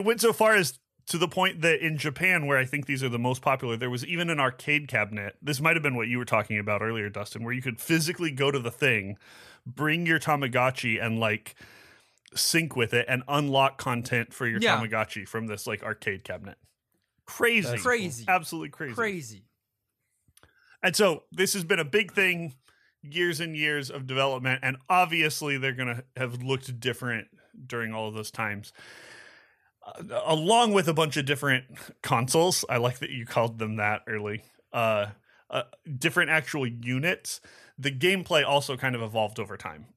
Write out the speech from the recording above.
went so far as. To the point that in Japan, where I think these are the most popular, there was even an arcade cabinet. This might have been what you were talking about earlier, Dustin, where you could physically go to the thing, bring your Tamagotchi and like sync with it and unlock content for your yeah. Tamagotchi from this like arcade cabinet. Crazy. That's crazy. Absolutely crazy. Crazy. And so this has been a big thing, years and years of development. And obviously, they're going to have looked different during all of those times. Along with a bunch of different consoles, I like that you called them that early, uh, uh, different actual units, the gameplay also kind of evolved over time.